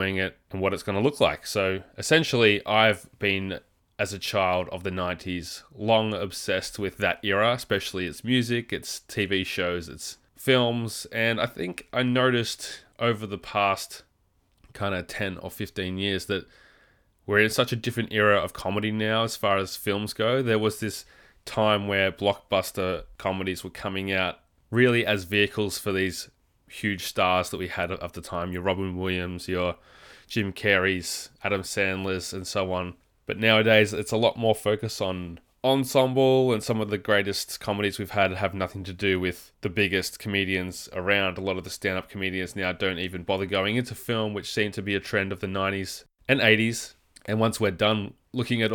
it and what it's going to look like. So essentially, I've been. As a child of the 90s, long obsessed with that era, especially its music, its TV shows, its films. And I think I noticed over the past kind of 10 or 15 years that we're in such a different era of comedy now as far as films go. There was this time where blockbuster comedies were coming out really as vehicles for these huge stars that we had at the time your Robin Williams, your Jim Carrey's, Adam Sandler's, and so on but nowadays it's a lot more focus on ensemble and some of the greatest comedies we've had have nothing to do with the biggest comedians around. a lot of the stand-up comedians now don't even bother going into film, which seemed to be a trend of the 90s and 80s. and once we're done looking at